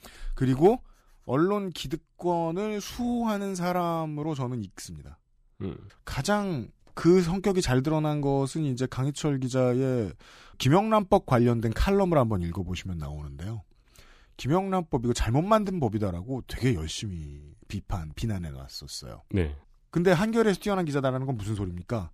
그리고 언론 기득권을 수호하는 사람으로 저는 익습니다. 가장 그 성격이 잘 드러난 것은 이제 강희철 기자의 김영란법 관련된 칼럼을 한번 읽어보시면 나오는데요. 김영란법이고 잘못 만든 법이다라고 되게 열심히 비판, 비난해 왔었어요 네. 근데 한결에 뛰어난 기자다라는 건 무슨 소립니까?